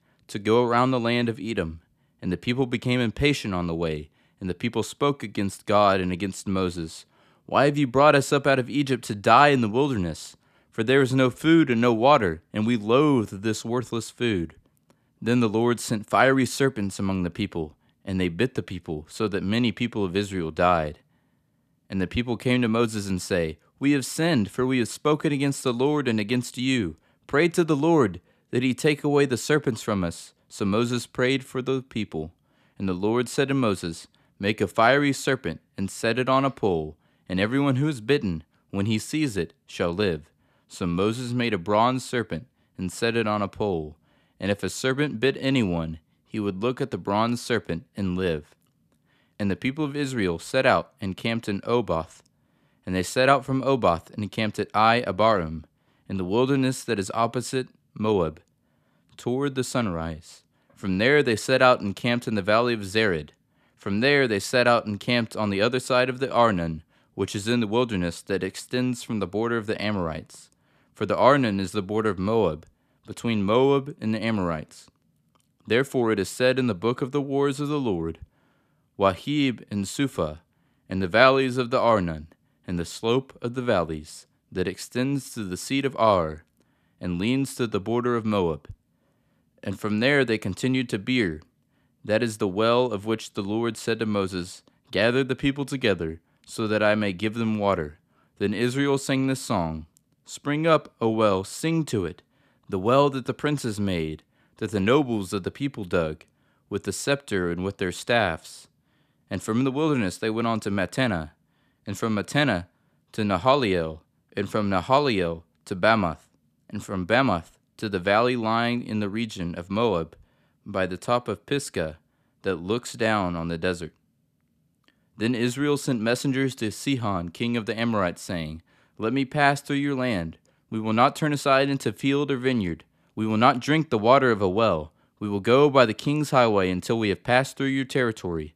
to go around the land of Edom. And the people became impatient on the way, and the people spoke against God and against Moses, Why have you brought us up out of Egypt to die in the wilderness? For there is no food and no water, and we loathe this worthless food. Then the Lord sent fiery serpents among the people and they bit the people so that many people of Israel died and the people came to Moses and say We have sinned for we have spoken against the Lord and against you pray to the Lord that he take away the serpents from us so Moses prayed for the people and the Lord said to Moses make a fiery serpent and set it on a pole and everyone who is bitten when he sees it shall live so Moses made a bronze serpent and set it on a pole and if a serpent bit anyone, he would look at the bronze serpent and live. And the people of Israel set out and camped in Oboth. And they set out from Oboth and camped at Ai-Abarim, in the wilderness that is opposite Moab, toward the sunrise. From there they set out and camped in the valley of Zered. From there they set out and camped on the other side of the Arnon, which is in the wilderness that extends from the border of the Amorites. For the Arnon is the border of Moab. Between Moab and the Amorites, therefore it is said in the book of the wars of the Lord, Wahib and Sufa, and the valleys of the Arnon and the slope of the valleys that extends to the seat of Ar, and leans to the border of Moab, and from there they continued to Beer, that is the well of which the Lord said to Moses, "Gather the people together so that I may give them water." Then Israel sang this song: "Spring up, O well, sing to it." The well that the princes made, that the nobles of the people dug, with the scepter and with their staffs. And from the wilderness they went on to Matanah, and from Matanah to Nahaliel, and from Nahaliel to Bamath, and from Bamath to the valley lying in the region of Moab, by the top of Pisgah, that looks down on the desert. Then Israel sent messengers to Sihon king of the Amorites, saying, Let me pass through your land. We will not turn aside into field or vineyard. We will not drink the water of a well. We will go by the king's highway until we have passed through your territory.